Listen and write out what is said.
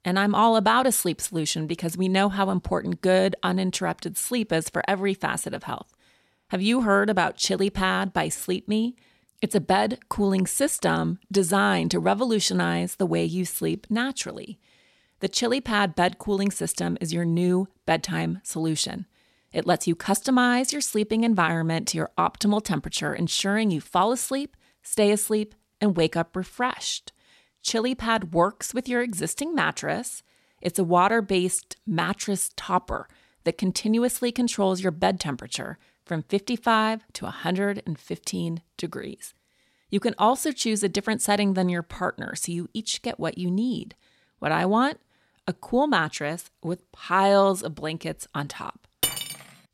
And I'm all about a sleep solution because we know how important good, uninterrupted sleep is for every facet of health. Have you heard about ChiliPad by SleepMe? It's a bed cooling system designed to revolutionize the way you sleep naturally. The ChiliPad bed cooling system is your new bedtime solution. It lets you customize your sleeping environment to your optimal temperature, ensuring you fall asleep, stay asleep, and wake up refreshed chili pad works with your existing mattress it's a water-based mattress topper that continuously controls your bed temperature from 55 to 115 degrees you can also choose a different setting than your partner so you each get what you need. what i want a cool mattress with piles of blankets on top